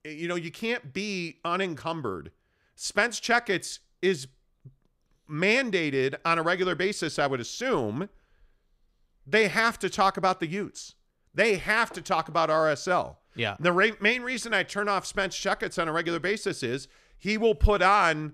know—you can't be unencumbered. Spence Chekets is mandated on a regular basis i would assume they have to talk about the utes they have to talk about rsl yeah the re- main reason i turn off spence chuckets on a regular basis is he will put on